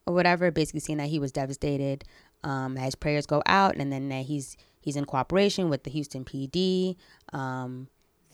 or whatever basically saying that he was devastated. Um, as prayers go out, and then uh, he's he's in cooperation with the Houston PD. Um,